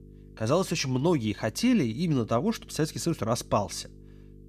Казалось, очень многие хотели именно того, чтобы Советский Союз распался.